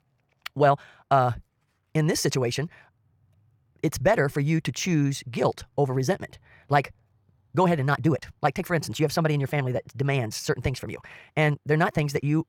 Well, uh, in this situation, it's better for you to choose guilt over resentment. Like, go ahead and not do it. Like, take for instance, you have somebody in your family that demands certain things from you and they're not things that you